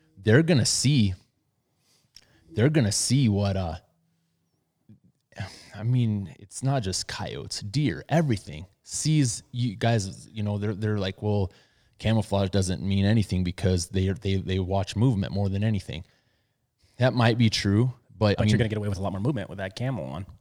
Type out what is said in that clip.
they're gonna see they're gonna see what uh I mean it's not just coyotes deer everything sees you guys you know they're they're like well camouflage doesn't mean anything because they' they they watch movement more than anything that might be true but, but I mean you're gonna get away with a lot more movement with that camel on